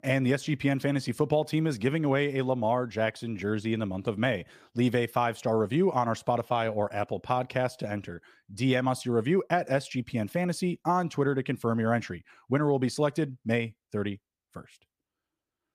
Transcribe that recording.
And the SGPN fantasy football team is giving away a Lamar Jackson jersey in the month of May. Leave a five star review on our Spotify or Apple podcast to enter. DM us your review at SGPN fantasy on Twitter to confirm your entry. Winner will be selected May 31st.